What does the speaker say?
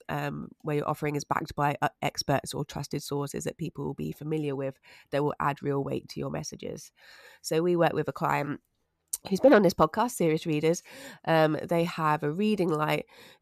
um, where you're offering is backed by experts or trusted sources that people will be familiar with that will add real weight to your messages. So, we work with a client who's been on this podcast, Serious Readers. Um, they have a reading light